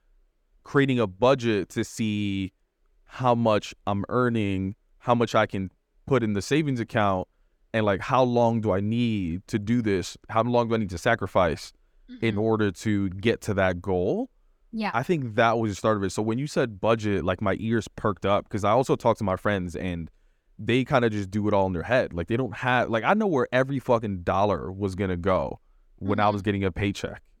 creating a budget to see how much I'm earning, how much I can put in the savings account and like how long do i need to do this how long do i need to sacrifice mm-hmm. in order to get to that goal yeah i think that was the start of it so when you said budget like my ears perked up cuz i also talked to my friends and they kind of just do it all in their head like they don't have like i know where every fucking dollar was going to go when mm-hmm. i was getting a paycheck